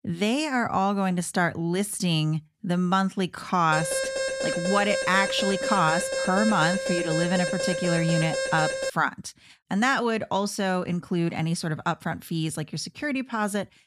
They are all going to start listing the monthly cost, like what it actually costs per month for you to live in a particular unit up front. And that would also include any sort of upfront fees like your security deposit,